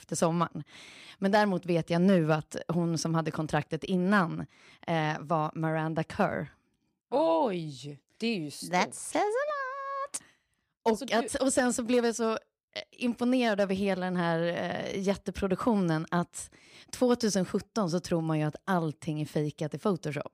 sommaren. Men däremot vet jag nu att hon som hade kontraktet innan eh, var Miranda Kerr. Oj, det är ju stort. That says a lot. Alltså, och, att, du... och sen så blev det så imponerad över hela den här äh, jätteproduktionen att 2017 så tror man ju att allting är fejkat i Photoshop